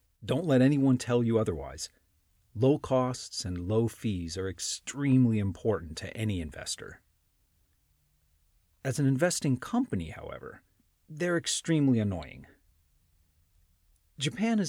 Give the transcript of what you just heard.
don't let anyone tell you otherwise. Low costs and low fees are extremely important to any investor. As an investing company, however, they're extremely annoying. Japan